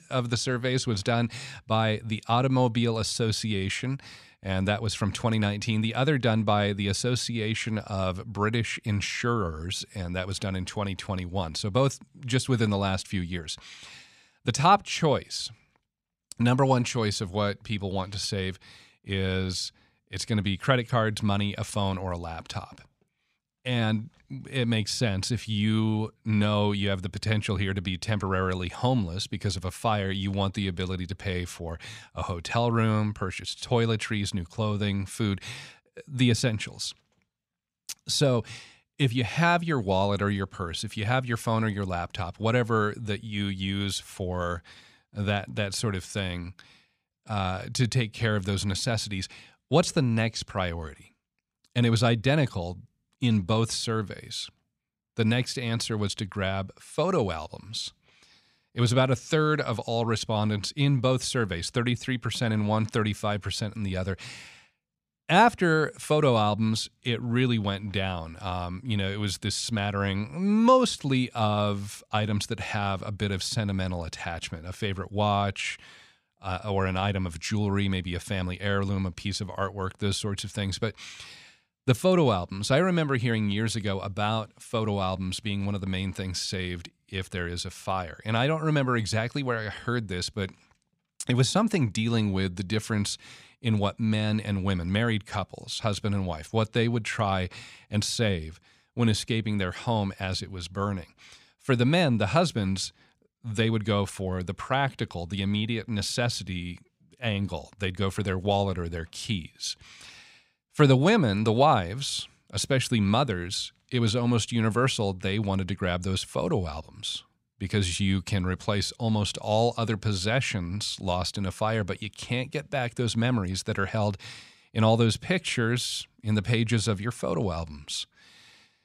of the surveys was done by the Automobile Association, and that was from 2019. The other done by the Association of British Insurers, and that was done in 2021. So both just within the last few years, the top choice. Number one choice of what people want to save is it's going to be credit cards, money, a phone, or a laptop. And it makes sense. If you know you have the potential here to be temporarily homeless because of a fire, you want the ability to pay for a hotel room, purchase toiletries, new clothing, food, the essentials. So if you have your wallet or your purse, if you have your phone or your laptop, whatever that you use for. That that sort of thing uh, to take care of those necessities. What's the next priority? And it was identical in both surveys. The next answer was to grab photo albums. It was about a third of all respondents in both surveys 33% in one, 35% in the other. After photo albums, it really went down. Um, you know, it was this smattering mostly of items that have a bit of sentimental attachment, a favorite watch uh, or an item of jewelry, maybe a family heirloom, a piece of artwork, those sorts of things. But the photo albums, I remember hearing years ago about photo albums being one of the main things saved if there is a fire. And I don't remember exactly where I heard this, but it was something dealing with the difference in what men and women married couples husband and wife what they would try and save when escaping their home as it was burning for the men the husbands they would go for the practical the immediate necessity angle they'd go for their wallet or their keys for the women the wives especially mothers it was almost universal they wanted to grab those photo albums because you can replace almost all other possessions lost in a fire, but you can't get back those memories that are held in all those pictures in the pages of your photo albums.